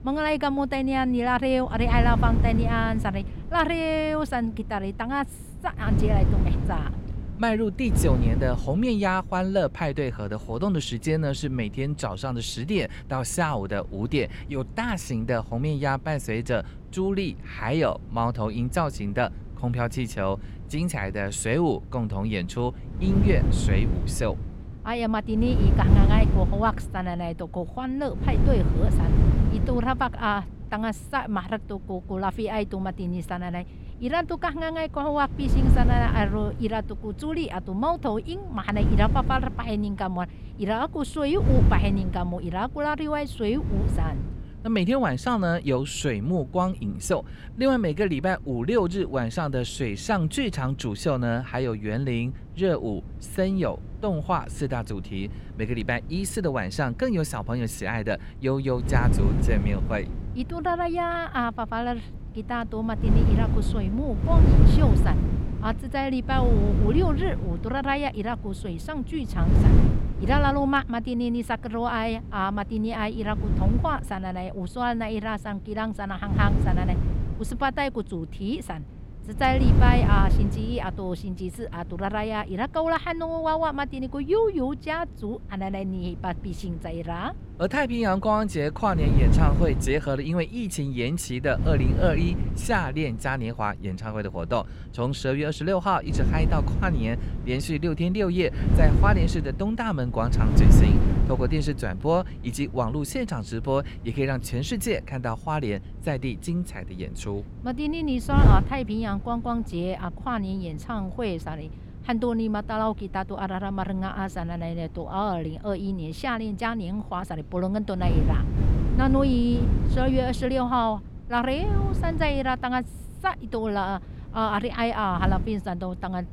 么个来个马蒂尼尼拉 Rio，阿、啊、里爱拉方蒂尼山，山里 Rio 山其他的，大家山接来都咩子？迈入第九年的红面鸭欢乐派对盒的活动的时间呢，是每天早上的十点到下午的五点，有大型的红面鸭伴随着朱莉，还有猫头鹰造型的空飘气球，精彩的水舞共同演出音乐水舞秀。哎呀妈！今天伊卡昂爱国沃斯纳奈都国欢乐派对和山，伊都拉巴啊，当个萨马赫都国古拉菲爱都妈天尼桑奈奈，伊拉都卡昂爱国沃比星桑奈奈，啊罗伊拉都古朱丽啊都猫头鹰，马奈伊拉古水舞百年伽摩，伊拉古水舞百年伽摩，伊拉古另外水舞山。那每天晚上呢，有水幕光影秀；另外，每个礼拜五六日晚上的水上剧场主秀呢，还有园林热舞、森友。动画四大主题，每个礼拜一四的晚上，更有小朋友喜爱的悠悠家族见面会。啊、爸爸他马伊多拉拉呀，啊，法法勒吉大多嘛，丁尼伊拉古水墨光影秀散啊，只在礼拜五五六日，五多拉拉呀，伊拉古水上剧场散嘞。伊拉拉罗马丁尼萨罗埃啊，马丁尼埃童话行行、呃、带主题 Setiap minggu, minggu ke-1 atau minggu ke-4 atau minggu ke-3, kita akan menjelaskan bagaimana kita bisa memiliki keluarga yang berkembang. Kita akan menjelaskan bagaimana 和太平洋观光节跨年演唱会结合了因为疫情延期的二零二一夏恋嘉年华演唱会的活动，从十月二十六号一直嗨到跨年，连续六天六夜在花莲市的东大门广场举行。透过电视转播以及网络现场直播，也可以让全世界看到花莲在地精彩的演出。马丁尼，你说啊，太平洋观光,光节啊，跨年演唱会啥的。很多尼玛大佬给大多阿拉拉玛人啊，阿三奶奶嘞，都二零二一年夏令嘉年华啥的，不论跟多奈伊拉，那诺伊十二月二十六号，拉瑞欧三在伊拉，当个啥伊多啦？啊，阿瑞艾啊，哈拉菲斯在多，当个